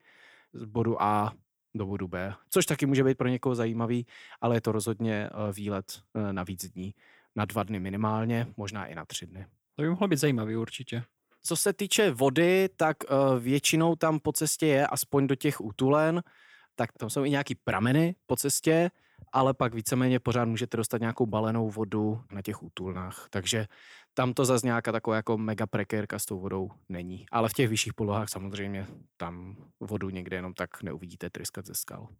z bodu A do bodu B, což taky může být pro někoho zajímavý, ale je to rozhodně výlet na víc dní na dva dny minimálně, možná i na tři dny. To by mohlo být zajímavý určitě. Co se týče vody, tak většinou tam po cestě je aspoň do těch útulen, tak tam jsou i nějaký prameny po cestě, ale pak víceméně pořád můžete dostat nějakou balenou vodu na těch útulnách. Takže tam to zase nějaká taková jako mega prekérka s tou vodou není. Ale v těch vyšších polohách samozřejmě tam vodu někde jenom tak neuvidíte tryskat ze skal.